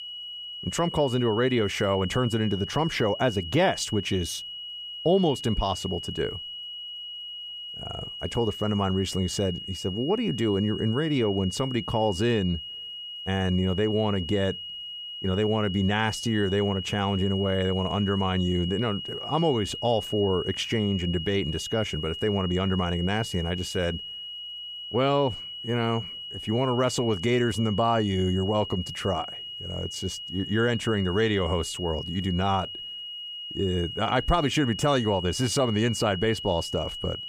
and trump calls into a radio show and turns it into the trump show as a guest which is almost impossible to do uh, i told a friend of mine recently he said he said well what do you do when you in radio when somebody calls in and you know they want to get you know they want to be nastier they want to challenge you in a way they want to undermine you, they, you know, i'm always all for exchange and debate and discussion but if they want to be undermining and nasty and i just said well you know if you want to wrestle with gators in the bayou you're welcome to try you know it's just you're entering the radio host's world you do not you, i probably should not be telling you all this this is some of the inside baseball stuff but